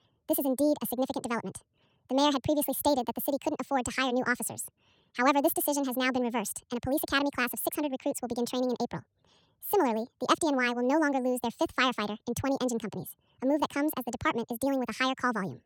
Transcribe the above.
This is indeed a significant development. The mayor had previously stated that the city couldn't afford to hire new officers. However, this decision has now been reversed, and a police academy class of 600 recruits will begin training in April. Similarly, the FDNY will no longer lose their fifth firefighter in 20 engine companies, a move that comes as the department is dealing with a higher call volume.